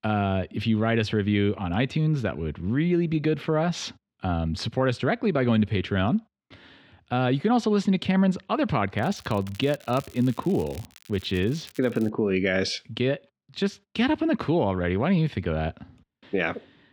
if you write us a review on iTunes, that would really be good for us. Um, support us directly by going to Patreon. Uh, you can also listen to Cameron's other podcast called "Get Up in the Cool," which is "Get Up in the Cool." You guys get just get up in the cool already. Why don't you think of that? Yeah.